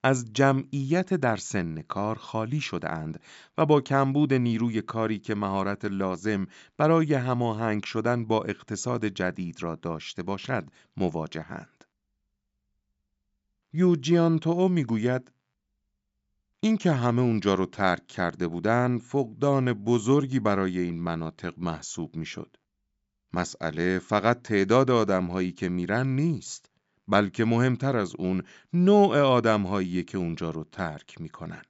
از جمعیت در سن کار خالی شده و با کمبود نیروی کاری که مهارت لازم برای هماهنگ شدن با اقتصاد جدید را داشته باشد مواجهند. یو میگوید اینکه همه اونجا رو ترک کرده بودن فقدان بزرگی برای این مناطق محسوب می شد. مسئله فقط تعداد آدم هایی که میرن نیست بلکه مهمتر از اون نوع آدمهایی که اونجا رو ترک می کنن.